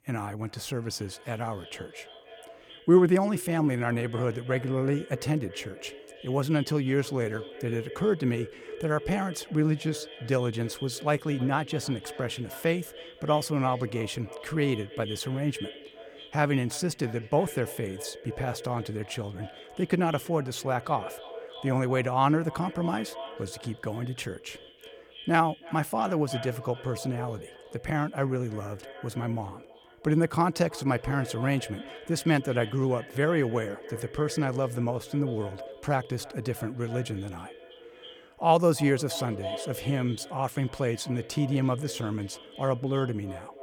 and I went to services at our church. We were the only family in our neighborhood that regularly attended church. It wasn't until years later that it occurred to me that our parents' religious diligence was likely not just an expression of faith, but also an obligation created by this arrangement. Having insisted that both their faiths be passed on to their children, they could not afford to slack off. The only way to honor the compromise was to keep going to church. Now, my father was a difficult personality. The parent I really loved was my mom. But in the context of my parents' arrangement, this meant that I grew up very aware that the person I loved the most in the world practiced a different religion than I. All those years of Sundays, of hymns, offering plates, and the tedium of the sermons are a blur to me now.